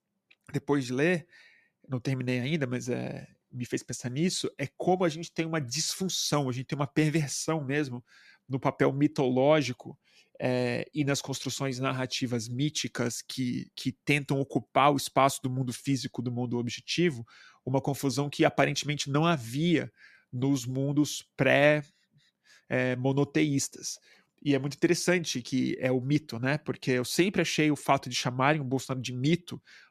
depois de ler, não terminei ainda, mas é, me fez pensar nisso, é como a gente tem uma disfunção, a gente tem uma perversão mesmo no papel mitológico é, e nas construções narrativas míticas que, que tentam ocupar o espaço do mundo físico, do mundo objetivo, uma confusão que aparentemente não havia nos mundos pré-monoteístas. É, e é muito interessante que é o mito, né? Porque eu sempre achei o fato de chamarem o Bolsonaro de mito